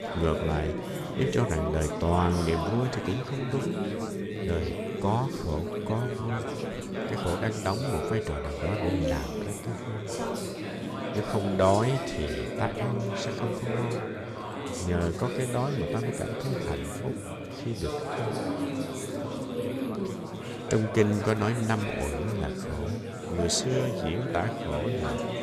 ngược lại nếu cho rằng đời toàn niềm vui thì cũng không đúng đời có khổ có vui cái khổ đang đóng một vai trò nào đó để làm ra cái vui nếu không đói thì ta ăn sẽ không có ngon nhờ có cái đói mà ta mới cảm thấy hạnh phúc khi được ăn trong kinh có nói năm uẩn là khổ người xưa diễn tả khổ là